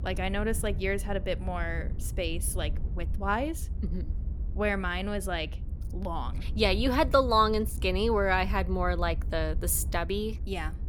Like I noticed, like yours had a bit more space, like Mm width-wise, where mine was like long. Yeah, you had the long and skinny, where I had more like the the stubby. Yeah,